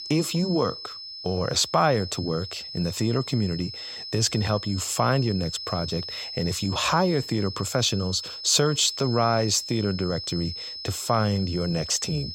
If you work or aspire to work in the theater community. This can help you find your next project. And if you hire theater professionals, search the Rise Theater directory to find your next team.